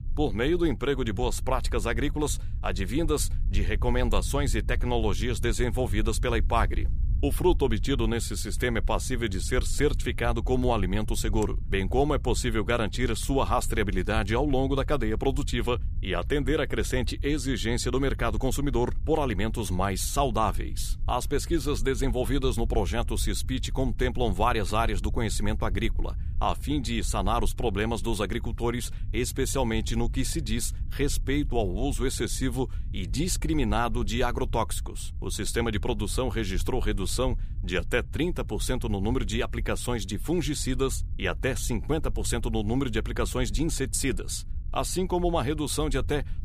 por meio do emprego de boas práticas agrícolas, advindas de recomendações e tecnologias desenvolvidas pela IPagre. O fruto obtido nesse sistema é passível de ser certificado como alimento seguro, bem como é possível garantir sua rastreabilidade ao longo da cadeia produtiva e atender a crescente exigência do mercado consumidor por alimentos mais saudáveis. As pesquisas desenvolvidas no projeto CISPIT contemplam várias áreas do conhecimento agrícola, a fim de sanar os problemas dos agricultores, especialmente no que se diz respeito ao uso excessivo e discriminado de agrotóxicos. O sistema de produção registrou de até 30% no número de aplicações de fungicidas e até 50% no número de aplicações de inseticidas, assim como uma redução de até